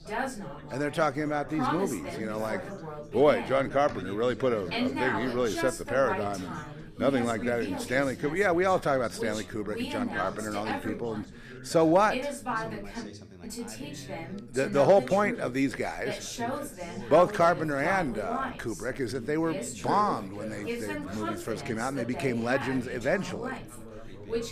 And they're talking about these movies, you know, like, boy, John Carpenter really put a, a thing, he really set the paradigm, and nothing like that in Stanley Kubrick. Yeah, we all talk about Stanley Kubrick and John Carpenter and all these people. And so what? The, the whole point of these guys, both Carpenter and uh, Kubrick, is that they were bombed when they, they, the movies first came out, and they became legends eventually